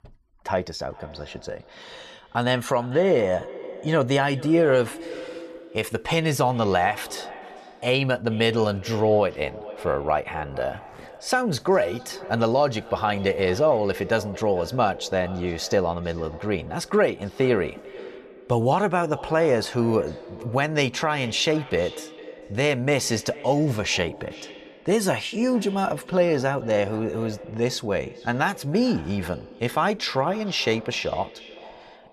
tightest outcomes, I should say. And then from there, you know, the idea of if the pin is on the left, Aim at the middle and draw it in for a right hander. Sounds great. And the logic behind it is, oh, well, if it doesn't draw as much, then you're still on the middle of the green. That's great in theory. But what about the players who, when they try and shape it, their miss is to overshape it? There's a huge amount of players out there who is this way. And that's me even. If I try and shape a shot,